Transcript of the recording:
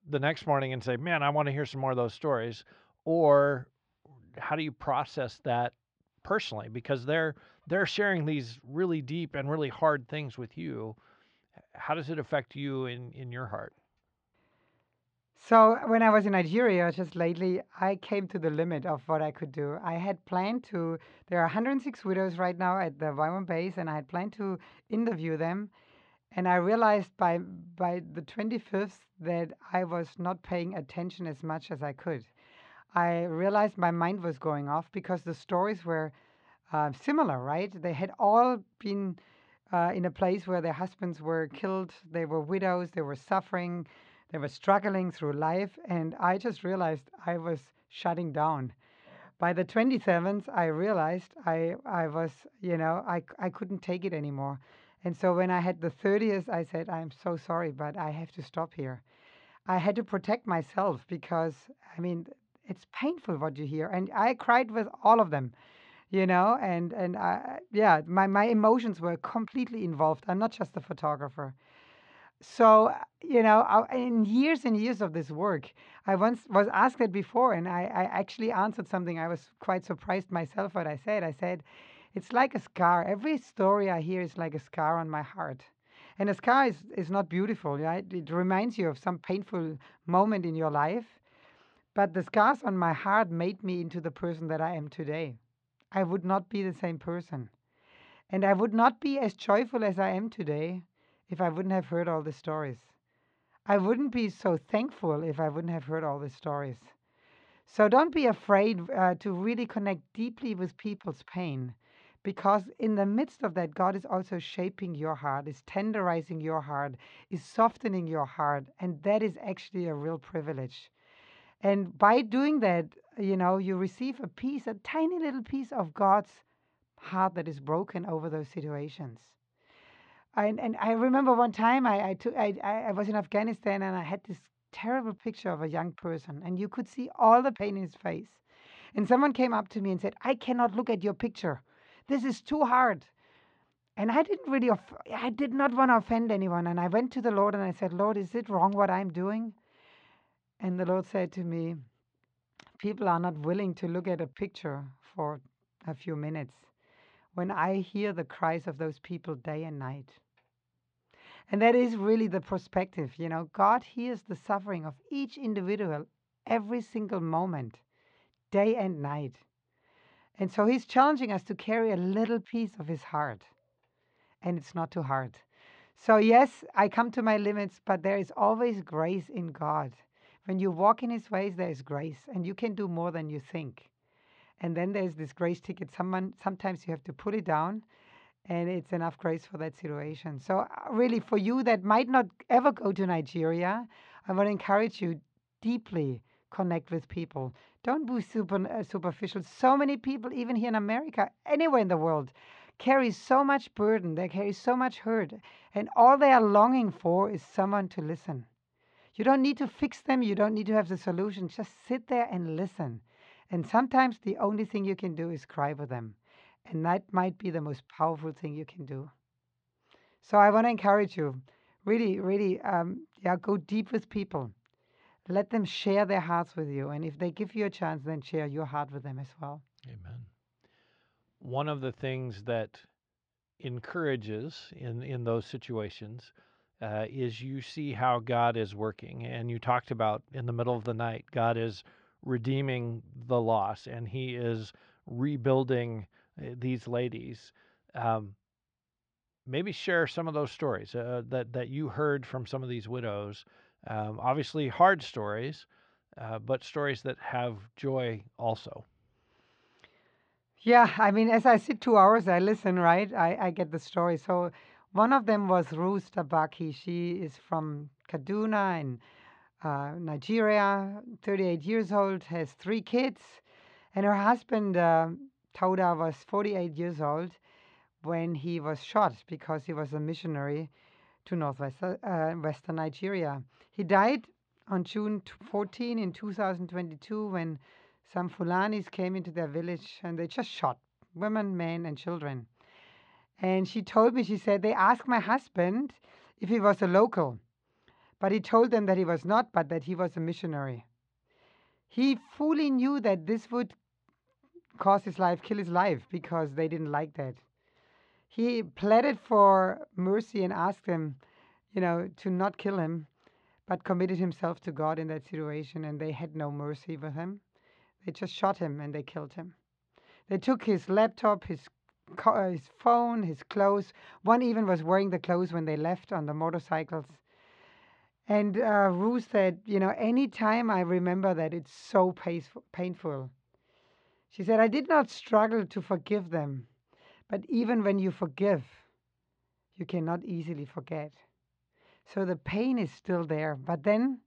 the next morning and say, "Man, I want to hear some more of those stories," or how do you process that personally? because they're they're sharing these really deep and really hard things with you. How does it affect you in, in your heart? So when I was in Nigeria just lately, I came to the limit of what I could do. I had planned to there are one hundred and six widows right now at the Vomon base, and I had planned to interview them. And I realized by by the twenty fifth that I was not paying attention as much as I could. I realized my mind was going off because the stories were uh, similar, right? They had all been uh, in a place where their husbands were killed. They were widows. They were suffering. They were struggling through life. And I just realized I was shutting down. By the twenty seventh, I realized I I was you know I I couldn't take it anymore. And so when I had the thirtieth, I said, I'm so sorry, but I have to stop here. I had to protect myself because I mean it's painful what you hear. And I cried with all of them, you know, and, and I yeah, my, my emotions were completely involved. I'm not just a photographer. So, you know, in years and years of this work, I once was asked that before and I, I actually answered something. I was quite surprised myself what I said. I said, it's like a scar. Every story I hear is like a scar on my heart. And a scar is, is not beautiful, right? It reminds you of some painful moment in your life. But the scars on my heart made me into the person that I am today. I would not be the same person. And I would not be as joyful as I am today. If I wouldn't have heard all the stories, I wouldn't be so thankful if I wouldn't have heard all the stories. So don't be afraid uh, to really connect deeply with people's pain, because in the midst of that, God is also shaping your heart, is tenderizing your heart, is softening your heart, and that is actually a real privilege. And by doing that, you know, you receive a piece, a tiny little piece of God's heart that is broken over those situations. I, and I remember one time I, I, took, I, I was in Afghanistan and I had this terrible picture of a young person and you could see all the pain in his face. And someone came up to me and said, I cannot look at your picture. This is too hard. And I didn't really, I did not want to offend anyone. And I went to the Lord and I said, Lord, is it wrong what I'm doing? And the Lord said to me, people are not willing to look at a picture for a few minutes. When I hear the cries of those people day and night. And that is really the perspective. You know, God hears the suffering of each individual every single moment, day and night. And so he's challenging us to carry a little piece of his heart. And it's not too hard. So, yes, I come to my limits, but there is always grace in God. When you walk in his ways, there is grace, and you can do more than you think and then there's this grace ticket someone sometimes you have to put it down and it's enough grace for that situation so really for you that might not ever go to nigeria i want to encourage you deeply connect with people don't be super, uh, superficial so many people even here in america anywhere in the world carry so much burden they carry so much hurt and all they are longing for is someone to listen you don't need to fix them. You don't need to have the solution. Just sit there and listen. And sometimes the only thing you can do is cry with them. And that might be the most powerful thing you can do. So I want to encourage you really, really um, yeah, go deep with people. Let them share their hearts with you. And if they give you a chance, then share your heart with them as well. Amen. One of the things that encourages in, in those situations. Uh, is you see how God is working, and you talked about in the middle of the night, God is redeeming the loss, and He is rebuilding these ladies. Um, maybe share some of those stories uh, that that you heard from some of these widows. Um, obviously, hard stories, uh, but stories that have joy also. Yeah, I mean, as I sit two hours, I listen, right? I, I get the story, so. One of them was Ruth Tabaki. She is from Kaduna in uh, Nigeria, 38 years old, has three kids, and her husband uh, Toda was 48 years old when he was shot because he was a missionary to Northwest uh, western Nigeria. He died on June 14 in 2022 when some Fulanis came into their village and they just shot women, men and children. And she told me, she said, they asked my husband if he was a local, but he told them that he was not, but that he was a missionary. He fully knew that this would cause his life, kill his life, because they didn't like that. He pleaded for mercy and asked them, you know, to not kill him, but committed himself to God in that situation, and they had no mercy with him. They just shot him and they killed him. They took his laptop, his his phone, his clothes. One even was wearing the clothes when they left on the motorcycles. And uh, Ruth said, "You know, any time I remember that, it's so pacef- painful." She said, "I did not struggle to forgive them, but even when you forgive, you cannot easily forget. So the pain is still there. But then,